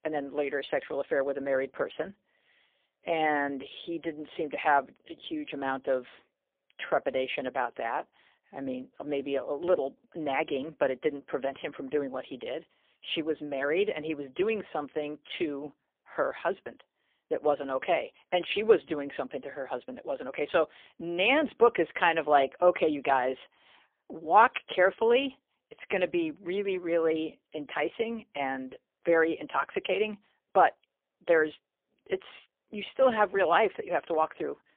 and then later sexual affair with a married person. And he didn't seem to have a huge amount of trepidation about that. I mean, maybe a, a little nagging, but it didn't prevent him from doing what he did she was married and he was doing something to her husband that wasn't okay and she was doing something to her husband that wasn't okay so nan's book is kind of like okay you guys walk carefully it's going to be really really enticing and very intoxicating but there's it's you still have real life that you have to walk through